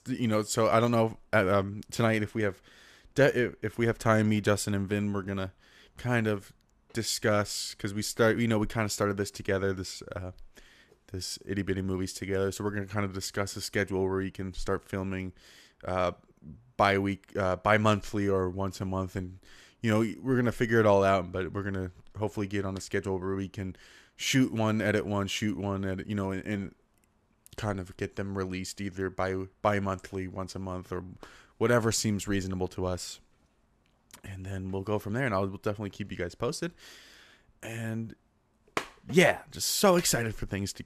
you know, so I don't know, uh, um, tonight if we have de- if we have time, me, Justin and Vin, we're going to kind of discuss, cause we start, you know, we kind of started this together, this, uh, this itty bitty movies together. So we're going to kind of discuss a schedule where we can start filming, uh, by week, uh, bi-monthly or once a month. And, you know, we're going to figure it all out, but we're going to hopefully get on a schedule where we can shoot one, edit one, shoot one. And, you know, and, and kind of get them released either by bi-monthly once a month or whatever seems reasonable to us and then we'll go from there and i'll we'll definitely keep you guys posted and yeah just so excited for things to